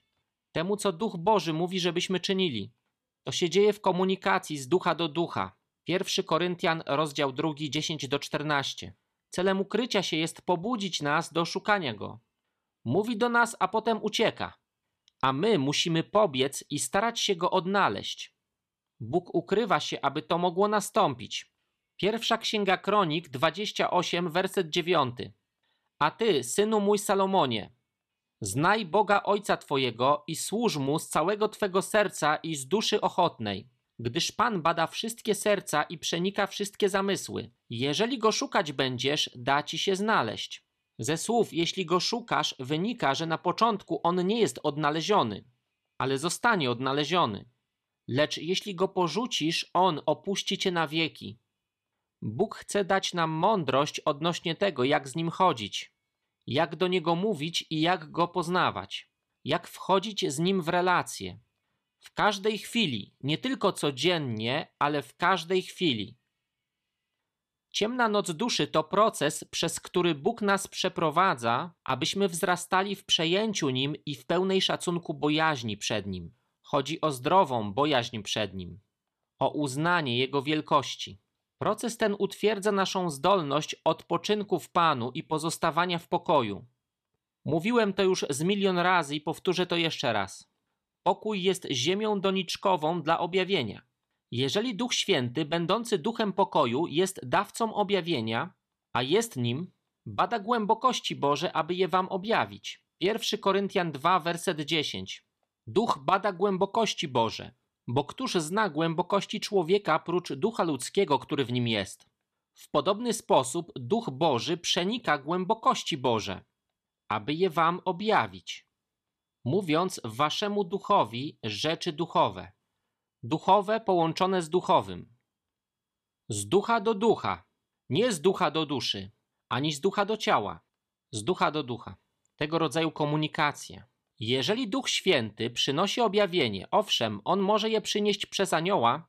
temu, co duch Boży mówi, żebyśmy czynili. To się dzieje w komunikacji z ducha do ducha. 1 Koryntian rozdział 2, 10 do 14. Celem ukrycia się jest pobudzić nas do szukania go. Mówi do nas, a potem ucieka. A my musimy pobiec i starać się go odnaleźć. Bóg ukrywa się, aby to mogło nastąpić. Pierwsza Księga Kronik 28, werset 9 A Ty, Synu mój Salomonie, znaj Boga Ojca Twojego i służ Mu z całego Twego serca i z duszy ochotnej, gdyż Pan bada wszystkie serca i przenika wszystkie zamysły. Jeżeli Go szukać będziesz, da Ci się znaleźć. Ze słów, jeśli Go szukasz, wynika, że na początku On nie jest odnaleziony, ale zostanie odnaleziony. Lecz jeśli Go porzucisz, On opuści Cię na wieki. Bóg chce dać nam mądrość odnośnie tego, jak z nim chodzić, jak do niego mówić i jak go poznawać, jak wchodzić z nim w relacje. W każdej chwili nie tylko codziennie, ale w każdej chwili. Ciemna Noc duszy to proces, przez który Bóg nas przeprowadza, abyśmy wzrastali w przejęciu nim i w pełnej szacunku bojaźni przed nim. Chodzi o zdrową bojaźń przed nim, o uznanie Jego wielkości. Proces ten utwierdza naszą zdolność odpoczynku w Panu i pozostawania w pokoju. Mówiłem to już z milion razy i powtórzę to jeszcze raz. Pokój jest ziemią doniczkową dla objawienia. Jeżeli Duch Święty, będący Duchem pokoju, jest dawcą objawienia, a jest nim, bada głębokości Boże, aby je Wam objawić. 1 Koryntian 2, werset 10: Duch bada głębokości Boże. Bo któż zna głębokości człowieka prócz ducha ludzkiego, który w nim jest? W podobny sposób duch Boży przenika głębokości Boże, aby je wam objawić, mówiąc Waszemu duchowi rzeczy duchowe. Duchowe połączone z duchowym. Z ducha do ducha, nie z ducha do duszy, ani z ducha do ciała, z ducha do ducha. Tego rodzaju komunikacje. Jeżeli Duch Święty przynosi objawienie, owszem, on może je przynieść przez anioła,